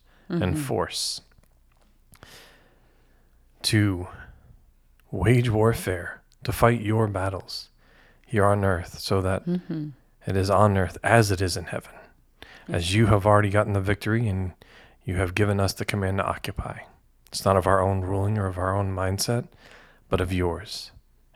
and force to wage warfare, to fight your battles here on earth, so that mm-hmm. it is on earth as it is in heaven, mm-hmm. as you have already gotten the victory and you have given us the command to occupy. It's not of our own ruling or of our own mindset, but of yours.